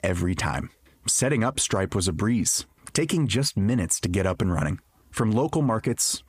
every time. Setting up Stripe was a breeze, taking just minutes to get up and running. From local markets